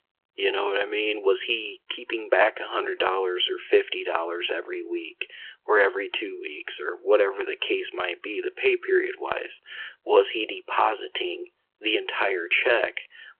You know what I mean? Was he keeping back a hundred dollars or fifty dollars every week or every two weeks, or whatever the case might be, the pay period wise was he depositing the entire check?